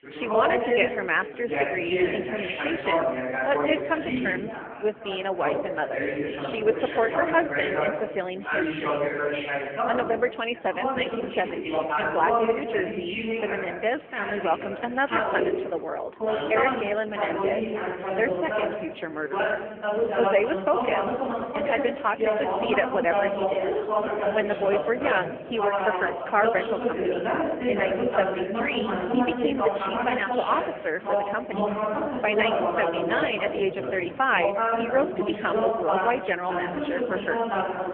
She wanted to get her master's degree in communications, but did come to terms with being a wife and mother. She would support her husband in fulfilling his dreams. On November 27, 1970, in Blackwood, New Jersey, the Menendez family welcomed another son into the world, Eric Galen Menendez, their second future murderer. Jose was focused and had been taught to succeed at whatever he did. When the boys were young, he worked for Hertz Car Rental Company. In 1973, he became the chief financial officer for the company. By 1979, at the age of 35, he rose to become the worldwide general manager for Hertz.